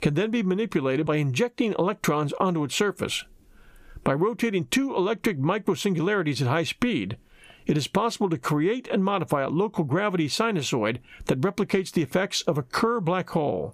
can then be manipulated by injecting electrons onto its surface. By rotating two electric microsingularities at high speed, it is possible to create and modify a local gravity sinusoid that replicates the effects of a Kerr black hole.